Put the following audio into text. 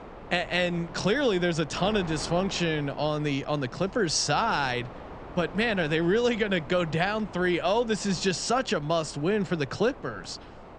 and clearly, there's a ton of dysfunction on the on the Clippers side. But man, are they really going to go down three? Oh, this is just such a must win for the Clippers.